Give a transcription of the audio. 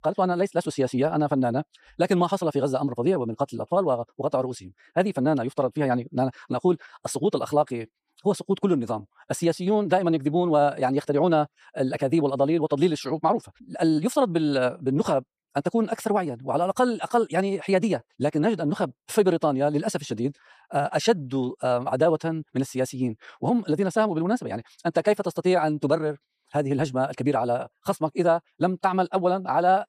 قالت له انا ليس لست سياسيه انا فنانه لكن ما حصل في غزه امر فظيع ومن قتل الاطفال وقطع رؤوسهم هذه فنانه يفترض فيها يعني أنا اقول السقوط الأخلاقي هو سقوط كل النظام السياسيون دائما يكذبون ويعني يخترعون الأكاذيب والأضاليل وتضليل الشعوب معروفة يفترض بالنخب أن تكون أكثر وعيا وعلى الأقل أقل يعني حيادية لكن نجد النخب في بريطانيا للأسف الشديد أشد عداوة من السياسيين وهم الذين ساهموا بالمناسبة يعني أنت كيف تستطيع أن تبرر هذه الهجمة الكبيرة على خصمك إذا لم تعمل أولا على